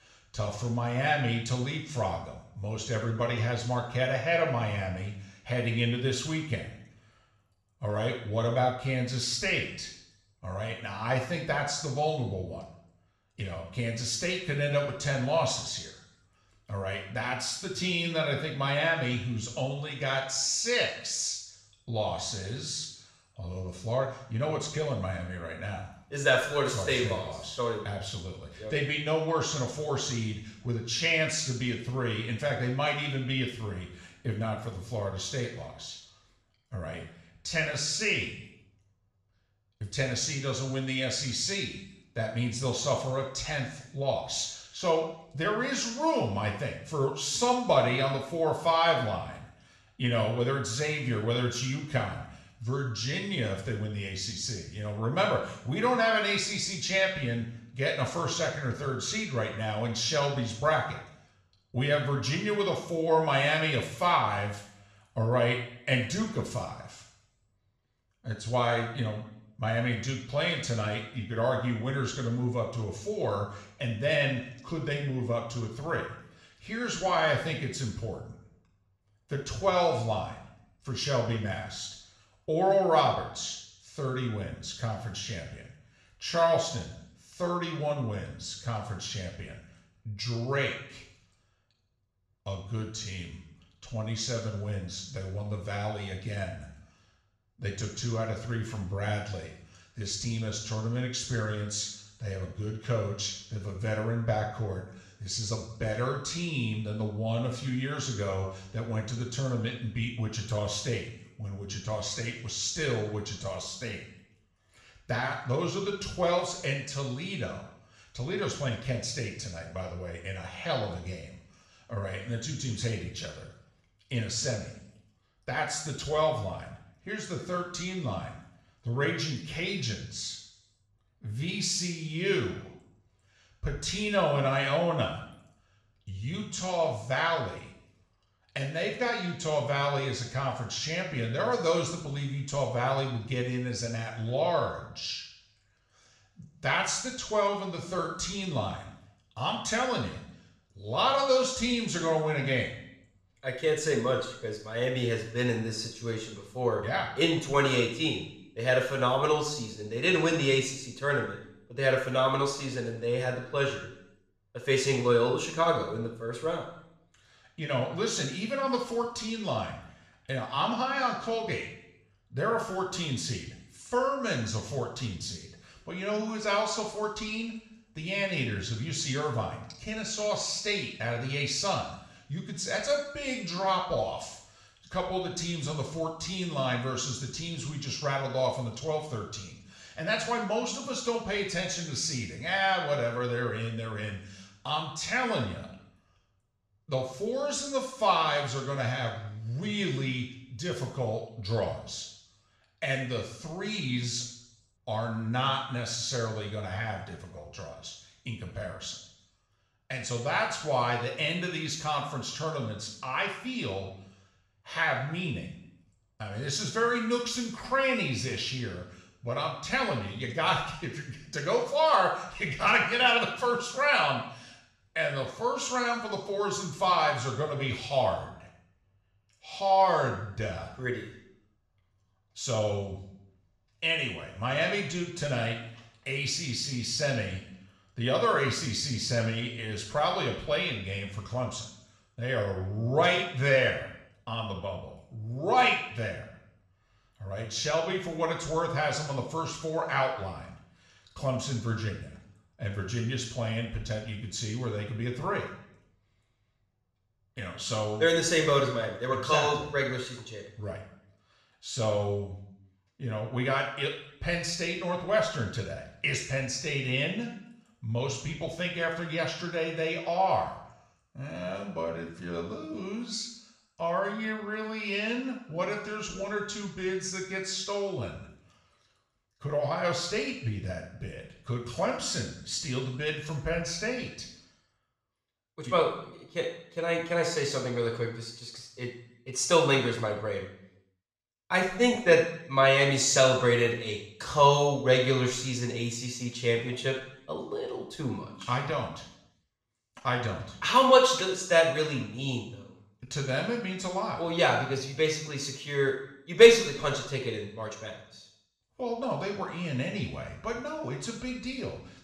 Tough for Miami to leapfrog them. Most everybody has Marquette ahead of Miami heading into this weekend. All right. What about Kansas State? All right. Now, I think that's the vulnerable one. You know, Kansas State could end up with 10 losses here. All right. That's the team that I think Miami, who's only got six losses, although the Florida, you know what's killing Miami right now? Is that Florida, Florida State, State, State loss. loss. Don't even- Absolutely. Yep. They'd be no worse than a four seed with a chance to be a three. In fact, they might even be a three if not for the Florida State loss. All right. Tennessee. If Tennessee doesn't win the SEC, that means they'll suffer a 10th loss. So, there is room, I think, for somebody on the four or five line, you know, whether it's Xavier, whether it's Yukon, Virginia, if they win the ACC. You know, remember, we don't have an ACC champion getting a first, second, or third seed right now in Shelby's bracket. We have Virginia with a four, Miami a five, all right, and Duke a five. That's why, you know, miami and duke playing tonight you could argue winner's going to move up to a four and then could they move up to a three here's why i think it's important the 12 line for shelby mast oral roberts 30 wins conference champion charleston 31 wins conference champion drake a good team 27 wins they won the valley again they took 2 out of 3 from Bradley. This team has tournament experience. They have a good coach. They have a veteran backcourt. This is a better team than the one a few years ago that went to the tournament and beat Wichita State when Wichita State was still Wichita State. That those are the 12s in Toledo. Toledo's playing Kent State tonight, by the way, in a hell of a game. All right, and the two teams hate each other in a semi. That's the 12 line. Here's the 13 line. The Raging Cajuns, VCU, Patino and Iona, Utah Valley. And they've got Utah Valley as a conference champion. There are those that believe Utah Valley would get in as an at large. That's the 12 and the 13 line. I'm telling you, a lot of those teams are going to win a game. I can't say much because Miami has been in this situation before. Yeah. In 2018, they had a phenomenal season. They didn't win the ACC tournament, but they had a phenomenal season and they had the pleasure of facing Loyola Chicago in the first round. You know, listen, even on the 14 line, you know, I'm high on Colgate. They're a 14 seed. Furman's a 14 seed. But you know who is also 14? The Yanators of UC Irvine, Kennesaw State out of the A Sun. You could say that's a big drop off. A couple of the teams on the 14 line versus the teams we just rattled off on the 12 13. And that's why most of us don't pay attention to seeding. Ah, whatever. They're in, they're in. I'm telling you, the fours and the fives are going to have really difficult draws. And the threes are not necessarily going to have difficult draws in comparison. And so that's why the end of these conference tournaments, I feel, have meaning. I mean, this is very nooks and crannies this year, but I'm telling you, you got to, if you get to go far, you got to get out of the first round. And the first round for the fours and fives are going to be hard. Hard. Gritty. So, anyway, Miami Duke tonight, ACC semi. The other ACC semi is probably a play-in game for Clemson. They are right there on the bubble, right there. All right, Shelby for what it's worth has them on the first four outline. Clemson Virginia, and Virginia's playing you could see where they could be a 3. You know, so They're in the same boat as Miami. They were exactly. co-regular season champions. Right. So, you know, we got Penn State Northwestern today. Is Penn State in? most people think after yesterday they are eh, but if you lose are you really in what if there's one or two bids that get stolen could ohio state be that bid could clemson steal the bid from penn state which but can, can i can I say something really quick this just because it, it still lingers my brain i think that miami celebrated a co-regular season acc championship a little too much. I don't. I don't. How much does that really mean, though? To them, it means a lot. Well, yeah, because you basically secure, you basically punch a ticket in March Madness. Well, no, they were in anyway, but no, it's a big deal.